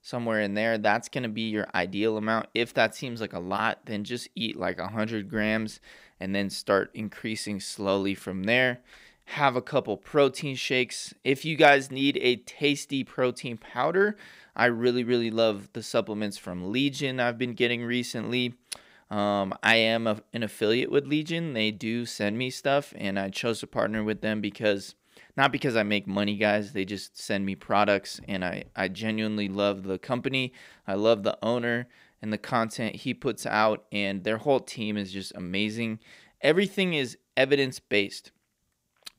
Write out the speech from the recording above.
somewhere in there. That's going to be your ideal amount. If that seems like a lot, then just eat like 100 grams, and then start increasing slowly from there. Have a couple protein shakes. If you guys need a tasty protein powder, I really, really love the supplements from Legion. I've been getting recently. Um, I am a, an affiliate with Legion. They do send me stuff, and I chose to partner with them because. Not because I make money, guys. They just send me products, and I, I genuinely love the company. I love the owner and the content he puts out, and their whole team is just amazing. Everything is evidence based.